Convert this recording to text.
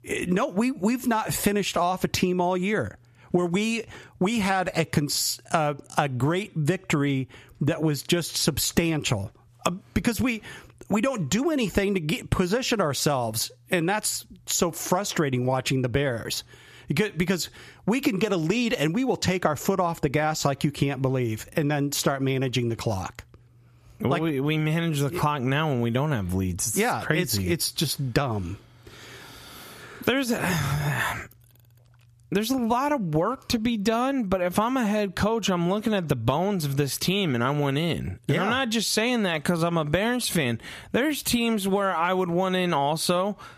no we we've not finished off a team all year. Where we we had a cons- uh, a great victory that was just substantial uh, because we we don't do anything to get, position ourselves and that's so frustrating watching the Bears get, because we can get a lead and we will take our foot off the gas like you can't believe and then start managing the clock. Well, like, we, we manage the it, clock now when we don't have leads. It's yeah, crazy. it's it's just dumb. There's. Uh, there's a lot of work to be done, but if I'm a head coach, I'm looking at the bones of this team, and I want in. Yeah. And I'm not just saying that because I'm a Bears fan. There's teams where I would want in. Also,